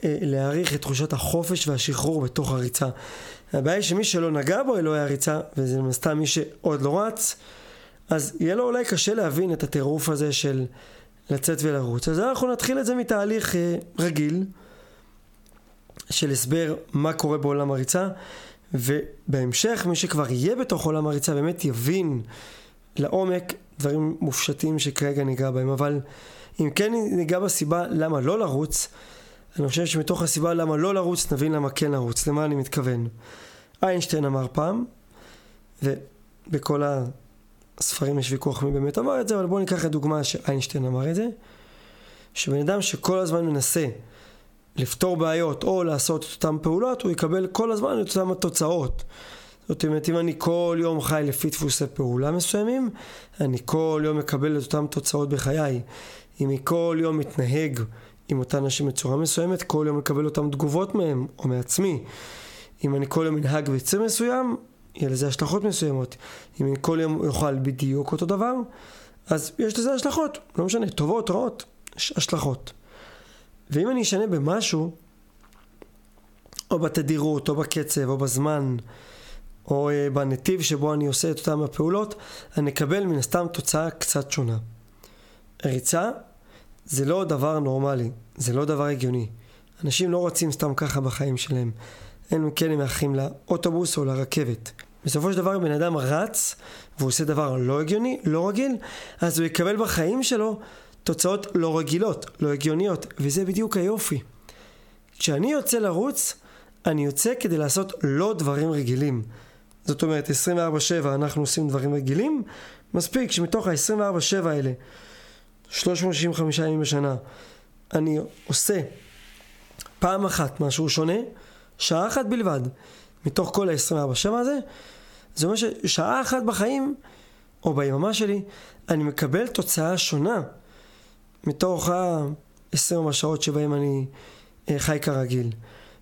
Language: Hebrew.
להעריך את תחושת החופש והשחרור בתוך הריצה. הבעיה היא שמי שלא נגע בו אלוהי הריצה, וזה למסתם מי שעוד לא רץ, אז יהיה לו אולי קשה להבין את הטירוף הזה של לצאת ולרוץ. אז אנחנו נתחיל את זה מתהליך uh, רגיל של הסבר מה קורה בעולם הריצה, ובהמשך מי שכבר יהיה בתוך עולם הריצה באמת יבין לעומק דברים מופשטים שכרגע ניגע בהם, אבל... אם כן ניגע בסיבה למה לא לרוץ, אני חושב שמתוך הסיבה למה לא לרוץ, נבין למה כן לרוץ, למה אני מתכוון. איינשטיין אמר פעם, ובכל הספרים יש ויכוח מי באמת אמר את זה, אבל בואו ניקח את דוגמה שאיינשטיין אמר את זה, שבן אדם שכל הזמן מנסה לפתור בעיות או לעשות את אותן פעולות, הוא יקבל כל הזמן את אותן התוצאות. זאת אומרת, אם אני כל יום חי לפי דפוסי פעולה מסוימים, אני כל יום מקבל את אותן תוצאות בחיי. אם היא כל יום מתנהג עם אותן נשים בצורה מסוימת, כל יום אקבל אותן תגובות מהן או מעצמי. אם אני כל יום אנהג בצו מסוים, יהיה לזה השלכות מסוימות. אם אני כל יום אוכל בדיוק אותו דבר, אז יש לזה השלכות, לא משנה, טובות, רעות, יש השלכות. ואם אני אשנה במשהו, או בתדירות, או בקצב, או בזמן, או בנתיב שבו אני עושה את אותן הפעולות, אני אקבל מן הסתם תוצאה קצת שונה. ריצה. זה לא דבר נורמלי, זה לא דבר הגיוני. אנשים לא רצים סתם ככה בחיים שלהם. אין לו כאלה מאחים לאוטובוס או לרכבת. בסופו של דבר אם בן אדם רץ, והוא עושה דבר לא הגיוני, לא רגיל, אז הוא יקבל בחיים שלו תוצאות לא רגילות, לא הגיוניות, וזה בדיוק היופי. כשאני יוצא לרוץ, אני יוצא כדי לעשות לא דברים רגילים. זאת אומרת, 24/7 אנחנו עושים דברים רגילים? מספיק שמתוך ה-24/7 האלה... שלושים ומשים חמישה ימים בשנה אני עושה פעם אחת משהו שונה, שעה אחת בלבד מתוך כל ה-24 שבע הזה, זאת אומרת ששעה אחת בחיים או ביממה שלי אני מקבל תוצאה שונה מתוך ה-24 שעות שבהן אני חי כרגיל.